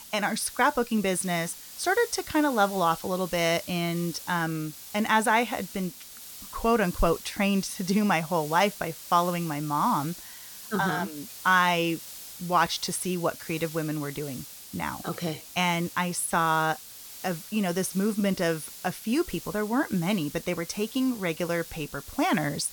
and our scrapbooking business started to kind of level off a little bit and um and as i had been quote unquote trained to do my whole life by following my mom uh-huh. um, i watched to see what creative women were doing now okay and i saw of you know this movement of a few people there weren't many but they were taking regular paper planners